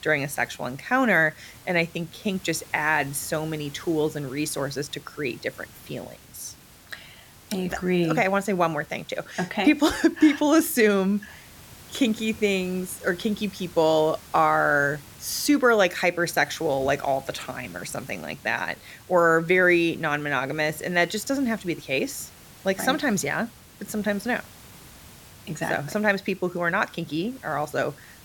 during a sexual encounter? And I think kink just adds so many tools and resources to create different feelings. I agree. Okay. I want to say one more thing too. Okay. People, people assume kinky things or kinky people are super like hypersexual, like all the time or something like that, or very non monogamous. And that just doesn't have to be the case like right. sometimes yeah but sometimes no exactly so sometimes people who are not kinky are also